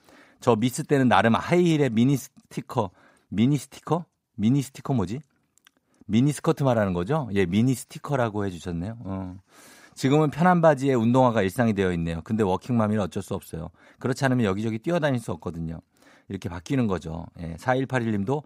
저 미스 때는 나름 하이힐의 미니스티커 미니스티커 미니스티커 뭐지? 미니 스커트 말하는 거죠? 예, 미니 스티커라고 해주셨네요. 어. 지금은 편한 바지에 운동화가 일상이 되어 있네요. 근데 워킹맘이 어쩔 수 없어요. 그렇지 않으면 여기저기 뛰어다닐 수 없거든요. 이렇게 바뀌는 거죠. 예, 4181님도